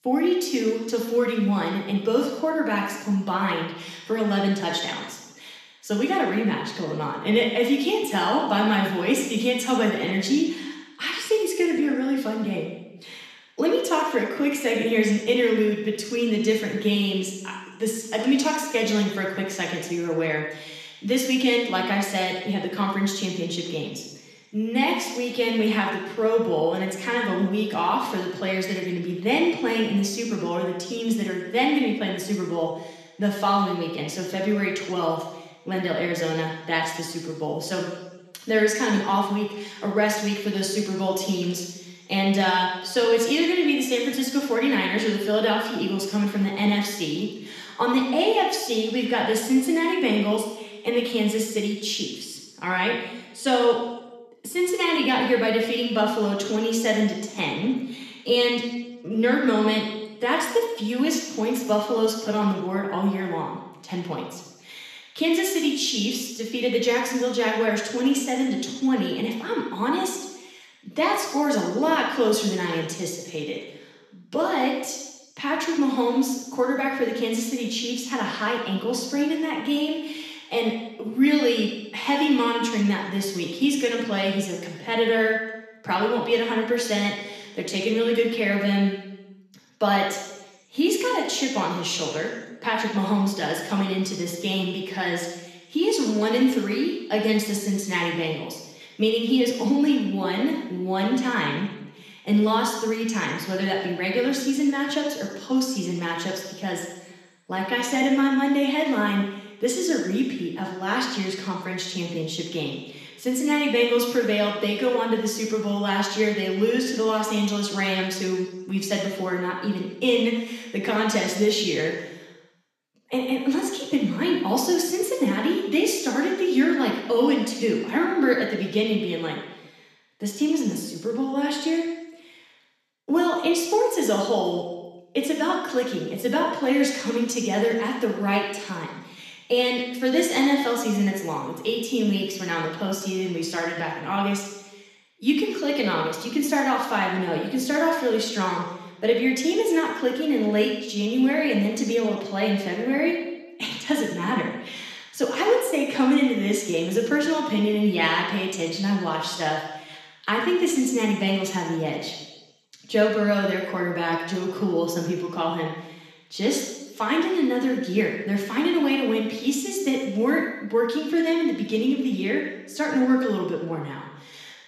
42 to 41 and both quarterbacks combined for 11 touchdowns so, we got a rematch going on. And if you can't tell by my voice, if you can't tell by the energy, I just think it's going to be a really fun game. Let me talk for a quick second here as an interlude between the different games. This, let me talk scheduling for a quick second so you're aware. This weekend, like I've said, we have the conference championship games. Next weekend, we have the Pro Bowl, and it's kind of a week off for the players that are going to be then playing in the Super Bowl or the teams that are then going to be playing the Super Bowl the following weekend. So February 12th, Glendale, Arizona, that's the Super Bowl. So there is kind of an off week, a rest week for those Super Bowl teams. And uh, so it's either going to be the San Francisco 49ers or the Philadelphia Eagles coming from the NFC. On the AFC, we've got the Cincinnati Bengals and the Kansas City Chiefs, all right? So Cincinnati got here by defeating Buffalo 27 to 10 and nerd moment that's the fewest points buffaloes put on the board all year long 10 points kansas city chiefs defeated the jacksonville jaguars 27 to 20 and if i'm honest that scores a lot closer than i anticipated but patrick mahomes quarterback for the kansas city chiefs had a high ankle sprain in that game and really heavy monitoring that this week he's going to play he's a competitor probably won't be at 100% they're taking really good care of him but he's got a chip on his shoulder, Patrick Mahomes does coming into this game because he is one in three against the Cincinnati Bengals, meaning he has only won one time and lost three times, whether that be regular season matchups or postseason matchups, because like I said in my Monday headline, this is a repeat of last year's conference championship game. Cincinnati Bengals prevailed. They go on to the Super Bowl last year. They lose to the Los Angeles Rams, who we've said before, not even in the contest this year. And, and let's keep in mind, also Cincinnati, they started the year like zero and two. I remember at the beginning being like, "This team was in the Super Bowl last year." Well, in sports as a whole. It's about clicking. It's about players coming together at the right time. And for this NFL season, it's long. It's 18 weeks, we're now in the postseason. We started back in August. You can click in August. You can start off five and0. You can start off really strong. But if your team is not clicking in late January and then to be able to play in February, it doesn't matter. So I would say coming into this game is a personal opinion, and yeah, I pay attention, I watch stuff. I think the Cincinnati Bengals have the edge. Joe Burrow, their quarterback, Joe Cool, some people call him, just finding another gear. They're finding a way to win pieces that weren't working for them in the beginning of the year, starting to work a little bit more now.